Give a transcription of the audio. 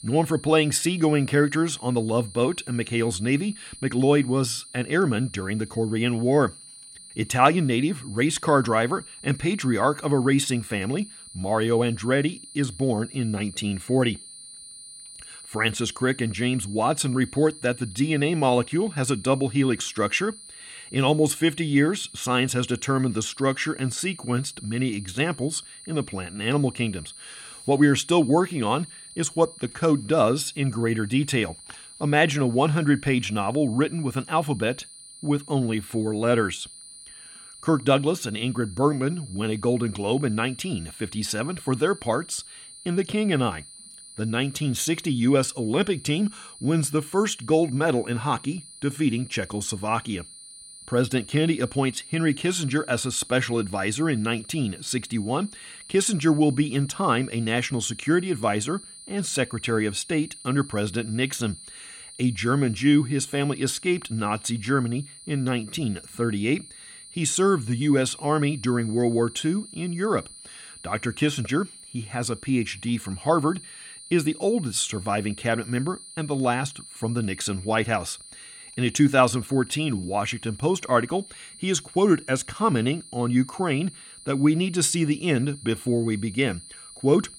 Known for playing seagoing characters on the Love Boat and McHale's Navy, McLeod was an airman during the Korean War. Italian native, race car driver, and patriarch of a racing family, Mario Andretti is born in 1940. Francis Crick and James Watson report that the DNA molecule has a double helix structure. In almost 50 years, science has determined the structure and sequenced many examples in the plant and animal kingdoms. What we are still working on is what the code does in greater detail. Imagine a 100-page novel written with an alphabet with only four letters. Kirk Douglas and Ingrid Bergman win a Golden Globe in 1957 for their parts in The King and I. The 1960 U.S. Olympic team wins the first gold medal in hockey, defeating Czechoslovakia. President Kennedy appoints Henry Kissinger as a special advisor in 1961. Kissinger will be, in time, a national security advisor and Secretary of State under President Nixon. A German Jew, his family escaped Nazi Germany in 1938. He served the U.S. Army during World War II in Europe. Dr. Kissinger, he has a PhD from Harvard, is the oldest surviving cabinet member and the last from the Nixon White House. In a 2014 Washington Post article, he is quoted as commenting on Ukraine that we need to see the end before we begin. Quote,